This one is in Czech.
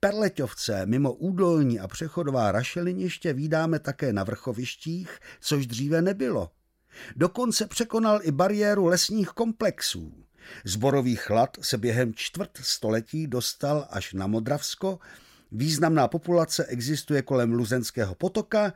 perleťovce mimo údolní a přechodová rašeliniště vidíme také na vrchovištích, což dříve nebylo. Dokonce překonal i bariéru lesních komplexů. Zborový chlad se během čtvrt století dostal až na Modravsko. Významná populace existuje kolem Luzenského potoka